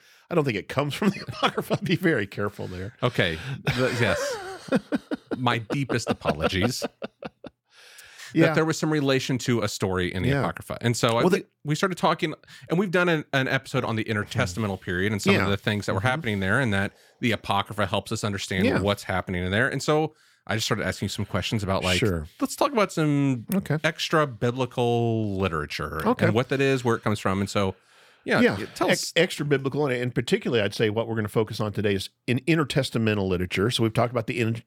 think it comes from the apocrypha. Be very careful there. Okay, but, yes, my deepest apologies. Yeah. That there was some relation to a story in the yeah. Apocrypha. And so well, they, I, we started talking, and we've done an, an episode on the intertestamental period and some yeah. of the things that were mm-hmm. happening there, and that the Apocrypha helps us understand yeah. what's happening in there. And so I just started asking some questions about, like, sure. let's talk about some okay. extra biblical literature okay. and what that is, where it comes from. And so yeah, yeah. Tells... E- extra biblical, and particularly I'd say what we're going to focus on today is in intertestamental literature. So we've talked about the inter-